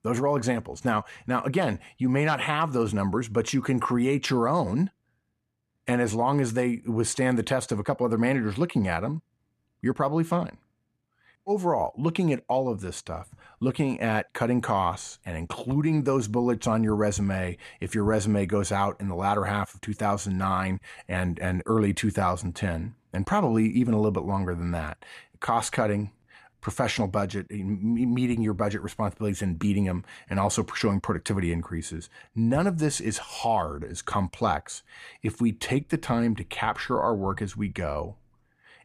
Those are all examples. Now, now, again, you may not have those numbers, but you can create your own. And as long as they withstand the test of a couple other managers looking at them, you're probably fine. Overall, looking at all of this stuff, looking at cutting costs and including those bullets on your resume, if your resume goes out in the latter half of 2009 and, and early 2010, and probably even a little bit longer than that cost cutting professional budget meeting your budget responsibilities and beating them and also showing productivity increases none of this is hard is complex if we take the time to capture our work as we go